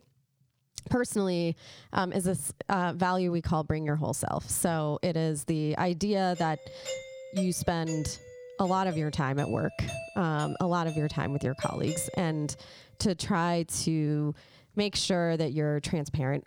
personally um, is a uh, value we call bring your whole self so it is the idea that you spend a lot of your time at work um, a lot of your time with your colleagues and to try to make sure that you're transparent